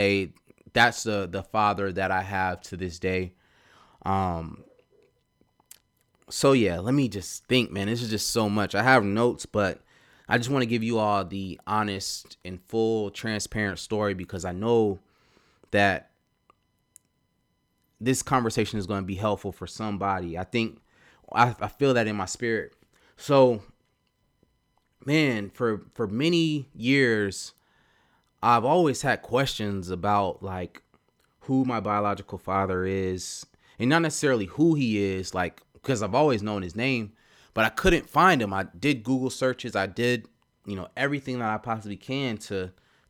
that's the the father that I have to this day um So yeah, let me just think, man this is just so much. I have notes, but I just want to give you all the honest and full transparent story because I know that this conversation is going to be helpful for somebody. I think I, I feel that in my spirit. So man for for many years, I've always had questions about like who my biological father is and not necessarily who he is, like because I've always known his name, but I couldn't find him. I did Google searches, I did you know everything that I possibly can to